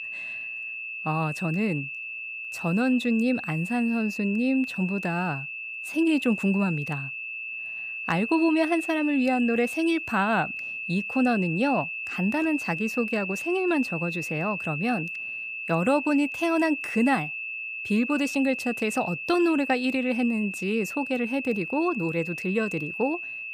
어, 저는 전원주 님, 안산 선수님 전부 다 생일이 좀 궁금합니다. 알고 보면 한 사람을 위한 노래 생일 파. 이 코너는요. 간단한 자기 소개하고 생일만 적어 주세요. 그러면 여러분이 태어난 그날 빌보드 싱글 차트에서 어떤 노래가 1위를 했는지 소개를 해 드리고 노래도 들려 드리고